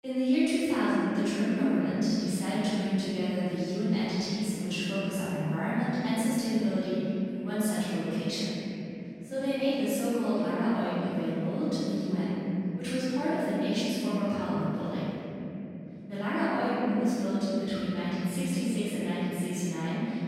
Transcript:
In the year 2000, the German government decided to bring together the UN entities which focus on environment and sustainability in one central location. So they made the so-called Lange Eugen available to the UN, which was part of the nation's former parliament building. The Lange Eugen was built between 1966 and 1969